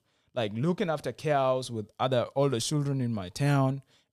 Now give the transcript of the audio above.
like looking after cows with other older children in my town.